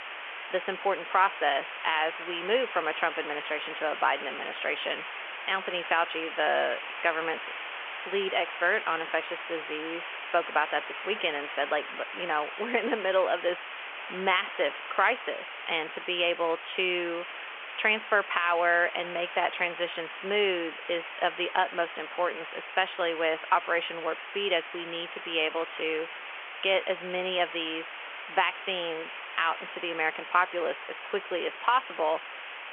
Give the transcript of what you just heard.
this important process as we move from a Trump administration to a Biden administration. Anthony Fauci, the government's Lead expert on infectious disease spoke about that this weekend and said, like, you know, we're in the middle of this massive crisis, and to be able to transfer power and make that transition smooth is of the utmost importance, especially with Operation Warp Speed, as we need to be able to get as many of these vaccines out into the American populace as quickly as possible